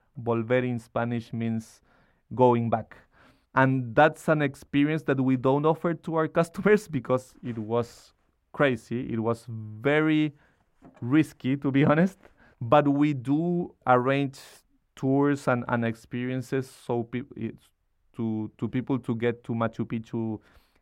volver in spanish means going back. and that's an experience that we don't offer to our customers because it was crazy. it was very risky, to be honest. but we do arrange tours and, and experiences so people, to, to people to get to Machu Picchu